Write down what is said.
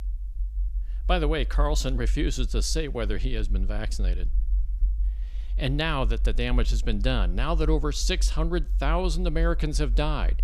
by the way carlson refuses to say whether he has been vaccinated and now that the damage has been done now that over 600000 americans have died